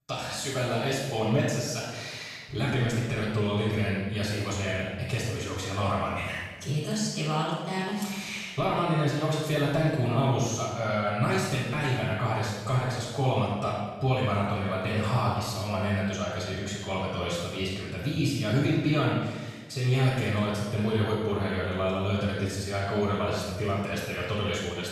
syvällä Espoon metsässä. Lämpimästi tervetuloa Lingreen ja Sihvoseen kestävyysjuoksija Laura Manninen. Kiitos, kiva olla täällä. Laura Manninen, sinä juoksit vielä tämän kuun alussa äh, naisten päivänä 8.3. puolimaratonilla Den Haagissa oman ennätysaikasi 1.13.55. Ja hyvin pian sen jälkeen olet sitten muiden huippurheilijoiden lailla löytänyt itsesi aika uudenlaisesta tilanteesta ja